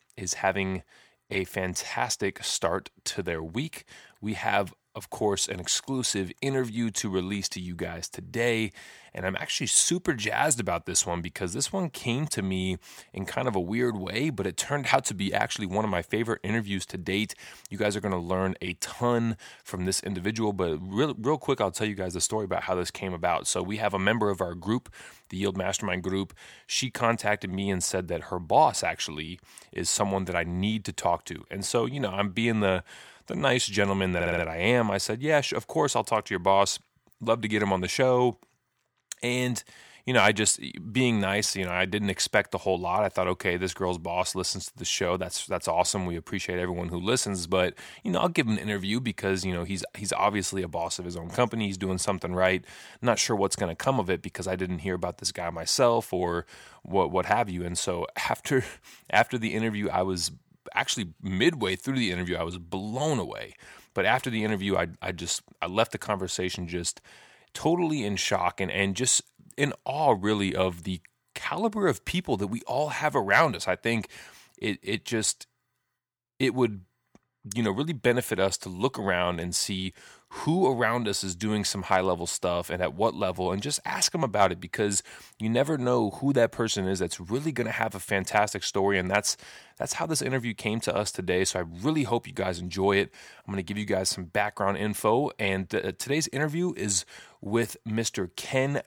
is having a fantastic start to their week. We have of course an exclusive interview to release to you guys today and I'm actually super jazzed about this one because this one came to me in kind of a weird way but it turned out to be actually one of my favorite interviews to date you guys are going to learn a ton from this individual but real real quick I'll tell you guys the story about how this came about so we have a member of our group the yield mastermind group she contacted me and said that her boss actually is someone that I need to talk to and so you know I'm being the the nice gentleman that I am, I said, "Yes, yeah, sh- of course, I'll talk to your boss. Love to get him on the show." And, you know, I just being nice. You know, I didn't expect a whole lot. I thought, okay, this girl's boss listens to the show. That's that's awesome. We appreciate everyone who listens. But you know, I'll give an interview because you know he's he's obviously a boss of his own company. He's doing something right. I'm not sure what's going to come of it because I didn't hear about this guy myself or what what have you. And so after after the interview, I was actually midway through the interview I was blown away. But after the interview I I just I left the conversation just totally in shock and, and just in awe really of the caliber of people that we all have around us. I think it it just it would you know really benefit us to look around and see who around us is doing some high level stuff and at what level and just ask them about it because you never know who that person is that's really going to have a fantastic story and that's that's how this interview came to us today so i really hope you guys enjoy it i'm going to give you guys some background info and th- today's interview is with mr ken